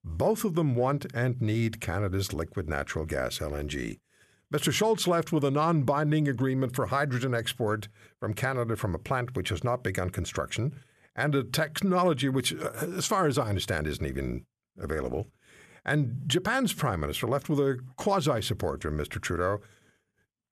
both of them want and need Canada's liquid natural gas LNG. Mr. Schultz left with a non binding agreement for hydrogen export from Canada from a plant which has not begun construction. And a technology which, uh, as far as I understand, isn't even available. And Japan's prime minister left with a quasi-support from Mr. Trudeau.